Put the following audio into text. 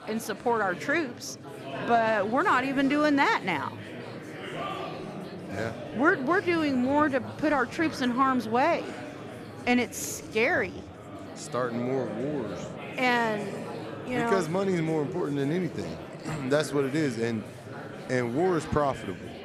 and support our troops, but we're not even doing that now. Yeah, we're, we're doing more to put our troops in harm's way, and it's scary. Starting more wars, and you know, because money is more important than anything. That's what it is, and and war is profitable